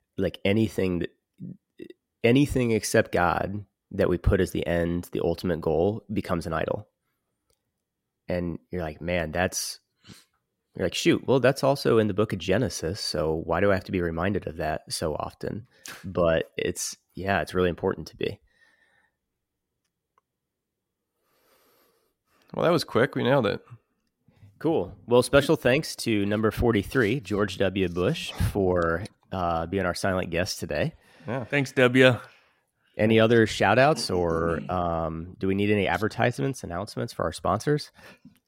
like anything that anything except god that we put as the end the ultimate goal becomes an idol and you're like man that's you're like shoot well that's also in the book of genesis so why do i have to be reminded of that so often but it's yeah it's really important to be well that was quick we nailed it Cool. Well, special thanks to number 43, George W. Bush, for uh, being our silent guest today. Yeah. Thanks, W. Any other shout outs or um, do we need any advertisements, announcements for our sponsors?